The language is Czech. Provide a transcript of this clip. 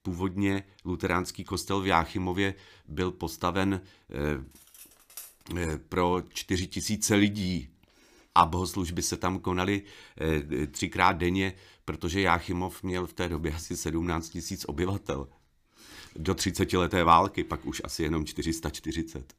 původně luteránský kostel v Jáchymově byl postaven pro čtyři tisíce lidí a bohoslužby se tam konaly třikrát denně, protože Jáchymov měl v té době asi 17 000 obyvatel. Do 30 leté války, pak už asi jenom 440.